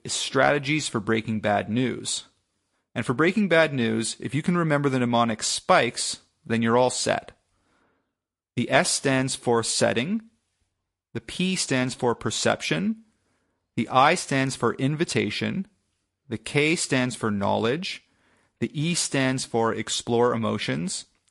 is strategies for breaking bad news. And for breaking bad news, if you can remember the mnemonic spikes, then you're all set. The S stands for setting, the P stands for perception, the I stands for invitation, the K stands for knowledge, the E stands for explore emotions,